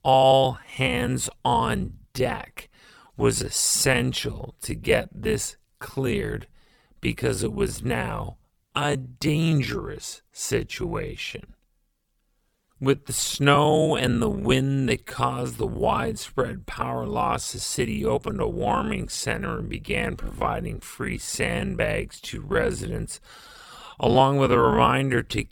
all hands on deck was essential to get this cleared because it was now a dangerous situation. With the snow and the wind that caused the widespread power loss, the city opened a warming center and began providing free sandbags to residents, along with a reminder to